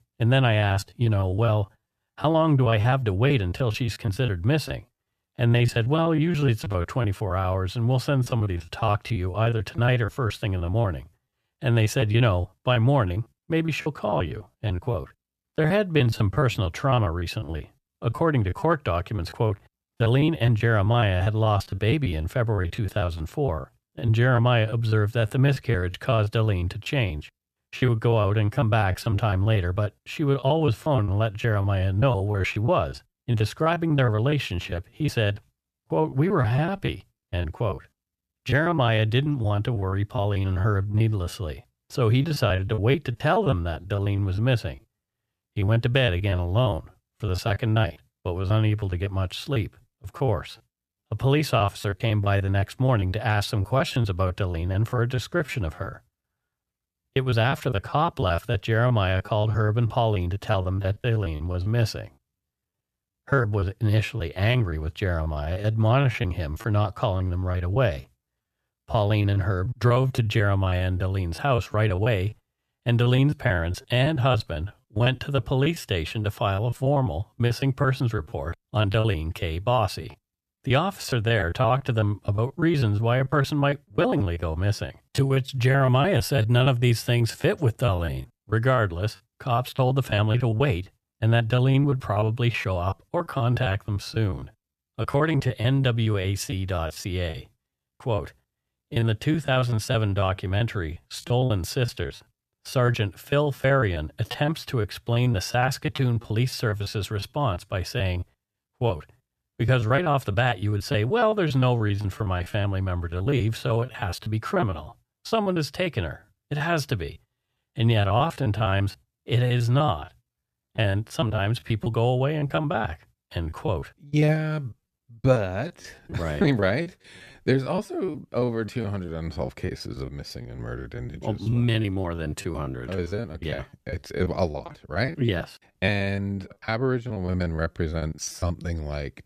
and then i asked you know well how long do i have to wait until she's considered missing and they said well usually it's about 24 hours and we'll send somebody to talk to you either tonight or first thing in the morning and they said you know by morning maybe she'll call you end quote. "there had been some personal trauma recently according to court documents Delene and jeremiah had lost a baby in february 2004 and jeremiah observed that the miscarriage caused Delene to change she would go out and come back some time later, but she would always phone and let Jeremiah know where she was. In describing their relationship, he said, quote, "We were happy." End quote. Jeremiah didn't want to worry Pauline and Herb needlessly, so he decided to wait to tell them that Delene was missing. He went to bed again alone for the second night, but was unable to get much sleep. Of course, a police officer came by the next morning to ask some questions about Delene and for a description of her. It was after the cop left that Jeremiah called Herb and Pauline to tell them that Delene was missing. Herb was initially angry with Jeremiah, admonishing him for not calling them right away. Pauline and Herb drove to Jeremiah and Delene's house right away, and Delene's parents and husband went to the police station to file a formal missing persons report on Delene K. Bossie. The officer there talked to them about reasons why a person might willingly go missing. To which Jeremiah said none of these things fit with Daleen. Regardless, cops told the family to wait and that Delene would probably show up or contact them soon, according to NWAC.ca. Quote, In the 2007 documentary, Stolen Sisters, Sergeant Phil Farian attempts to explain the Saskatoon Police Service's response by saying, quote, Because right off the bat, you would say, Well, there's no reason for my family member to leave, so it has to be criminal. Someone has taken her. It has to be. And yet, oftentimes, it is not. And sometimes people go away and come back. End quote. Yeah, but. Right. I mean, right. There's also over 212 cases of missing and murdered indigenous women. Well, many more than 200. Oh, is it? Okay. Yeah. It's it, a lot, right? Yes. And Aboriginal women represent something like